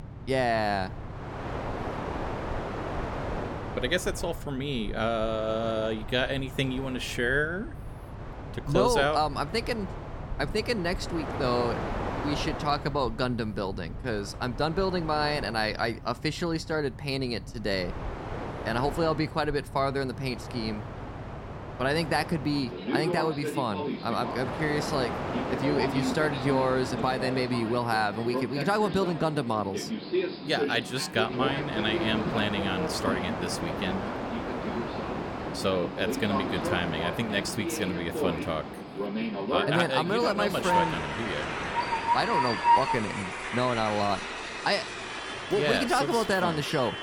Yeah. But I guess that's all for me. Uh, you got anything you want to share to close no, out? Um, I'm thinking. I'm thinking next week though we should talk about gundam building because i'm done building mine and I, I officially started painting it today and hopefully i'll be quite a bit farther in the paint scheme but i think that could be i think that would be fun I'm, I'm curious like if you if you started yours and by then maybe you will have and we could we could talk about building gundam models yeah i just got mine and i am planning on starting it this weekend so that's going to be good timing i think next week's going to be a fun talk uh, and then, I, i'm going to let, let my friend on him, do you i don't know fucking no not a lot i well, yeah, we can talk so about that fun. on the show